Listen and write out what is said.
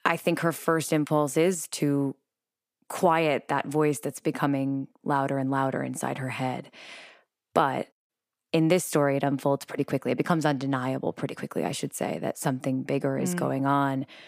I think her first impulse is to quiet that voice that's becoming louder and louder inside her head. But in this story it unfolds pretty quickly it becomes undeniable pretty quickly i should say that something bigger is mm-hmm. going on